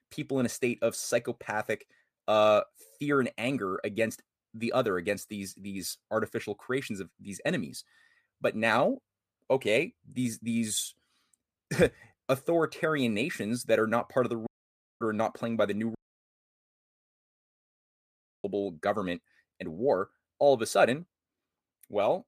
people in a state of psychopathic uh fear and anger against the other against these these artificial creations of these enemies but now okay these these authoritarian nations that are not part of the rules order and not playing by the new rules global government and war all of a sudden well